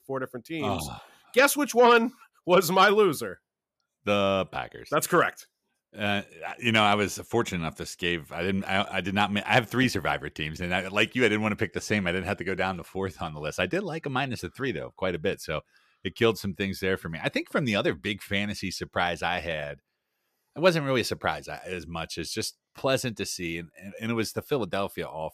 four different teams. Oh. Guess which one was my loser? The Packers. That's correct. Uh, you know, I was fortunate enough to gave I didn't, I, I did not, mi- I have three survivor teams. And I, like you, I didn't want to pick the same. I didn't have to go down to fourth on the list. I did like a minus of three, though, quite a bit. So it killed some things there for me. I think from the other big fantasy surprise I had, it wasn't really a surprise as much It's just pleasant to see, and, and, and it was the Philadelphia